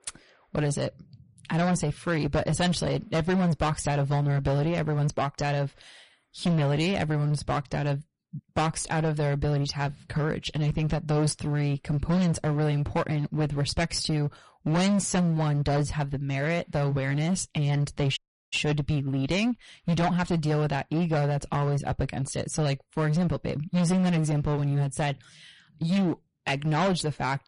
what is it? I don't want to say free, but essentially everyone's boxed out of vulnerability. Everyone's boxed out of humility. Everyone's boxed out of boxed out of their ability to have courage. And I think that those three components are really important with respects to. When someone does have the merit, the awareness, and they should be leading, you don't have to deal with that ego that's always up against it. So, like for example, babe, using that example when you had said, you acknowledge the fact